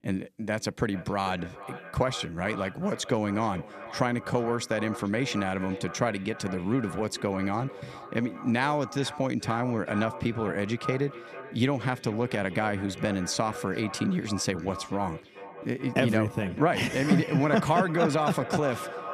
And that's a pretty broad question, right? Like, what's going on? Trying to coerce that information out of them to try to get to the root of what's going on. I mean, now at this point in time where enough people are educated, you don't have to look at a guy who's been in software for 18 years and say, what's wrong? It, Everything. You know, right. I mean, when a car goes off a cliff